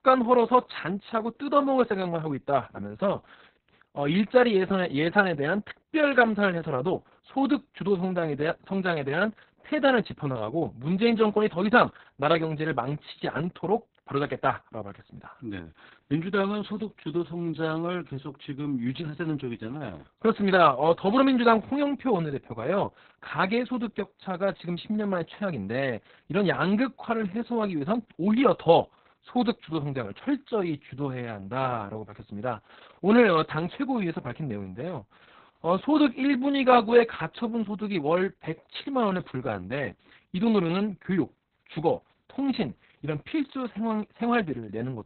헐어서 잔치하고 뜯어먹을 생각만 하고 있다라면서. 어 일자리 예산 에 대한 특별 감사를 해서라도 소득 주도 성당에 대, 성장에 대한 성장에 대한 폐단을 짚어나가고 문재인 정권이 더 이상 나라 경제를 망치지 않도록 바로잡겠다라고 밝혔습니다. 네 민주당은 소득 주도 성장을 계속 지금 유지하자는 쪽이잖아요. 그렇습니다. 어, 더불어민주당 홍영표 원내대표가요. 가계 소득 격차가 지금 10년 만에 최악인데 이런 양극화를 해소하기 위해선 오히려 더 소득 주도 성장을 철저히 주도해야 한다라고 밝혔습니다. 오늘 어, 당 최고위에서 밝힌 내용인데요. 어, 소득 1분위 가구의 가처분 소득이 월 107만 원에 불과한데 이 돈으로는 교육, 주거, 통신 이런 필수 생활, 생활비를 내는